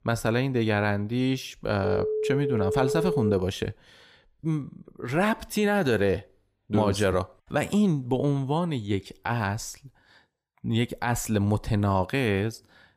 مثلا این دگراندیش چه میدونم فلسفه خونده باشه ربطی نداره دونست. ماجرا و این به عنوان یک اصل یک اصل متناقض